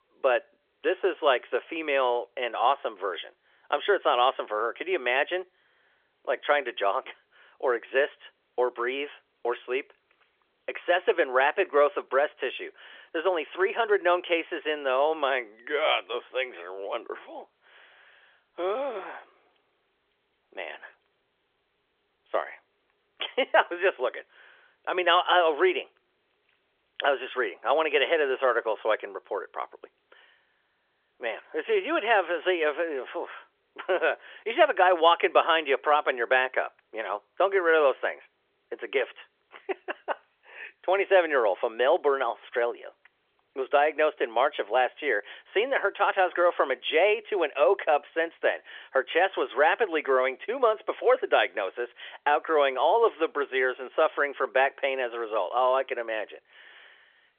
but this is like the female and awesome version. I'm sure it's not awesome for her. Could you imagine? like trying to jog or exist or breathe or sleep excessive and rapid growth of breast tissue there's only 300 known cases in the... oh my god those things are wonderful oh, man sorry i was just looking i mean i'm reading i was just reading i want to get ahead of this article so i can report it properly man if you would have say, if, if, if, you should have a guy walking behind you, propping your back up. You know, don't get rid of those things. It's a gift. Twenty-seven-year-old from Melbourne, Australia, was diagnosed in March of last year. Seen that her tatas grow from a J to an O cup since then, her chest was rapidly growing two months before the diagnosis, outgrowing all of the brasiers and suffering from back pain as a result. Oh, I can imagine.